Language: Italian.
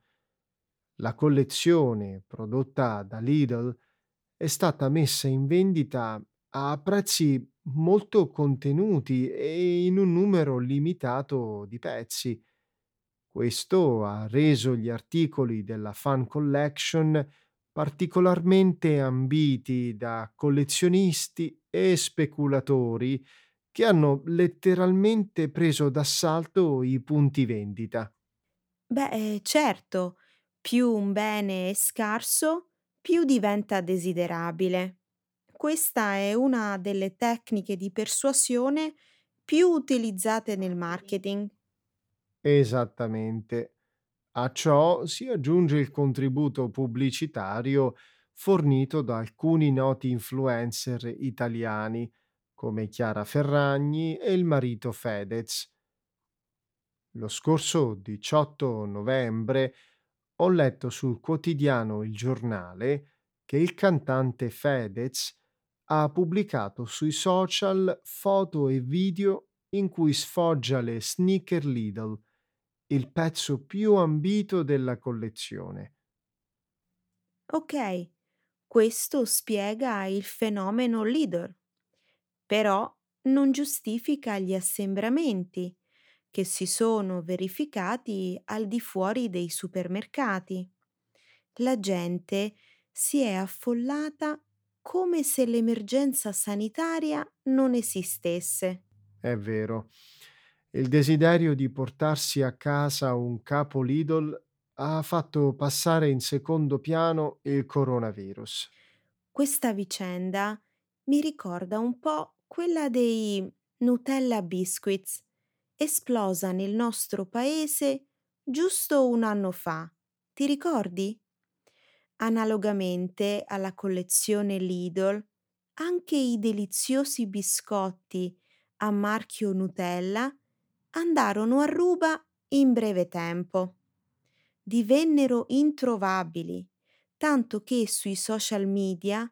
La collezione prodotta da Lidl è stata messa in vendita a prezzi molto contenuti e in un numero limitato di pezzi. Questo ha reso gli articoli della Fan Collection particolarmente ambiti da collezionisti e speculatori che hanno letteralmente preso d'assalto i punti vendita. Beh, certo, più un bene è scarso, più diventa desiderabile. Questa è una delle tecniche di persuasione più utilizzate nel marketing. Esattamente. A ciò si aggiunge il contributo pubblicitario fornito da alcuni noti influencer italiani come Chiara Ferragni e il marito Fedez. Lo scorso 18 novembre ho letto sul quotidiano Il giornale che il cantante Fedez ha pubblicato sui social foto e video in cui sfoggia le sneaker Lidl, il pezzo più ambito della collezione. Ok, questo spiega il fenomeno Lidl. Però non giustifica gli assembramenti che si sono verificati al di fuori dei supermercati. La gente si è affollata come se l'emergenza sanitaria non esistesse. È vero, il desiderio di portarsi a casa un capo Lidl ha fatto passare in secondo piano il coronavirus. Questa vicenda mi ricorda un po'. Quella dei Nutella Biscuits esplosa nel nostro paese giusto un anno fa. Ti ricordi? Analogamente alla collezione Lidl, anche i deliziosi biscotti a marchio Nutella andarono a ruba in breve tempo. Divennero introvabili, tanto che sui social media.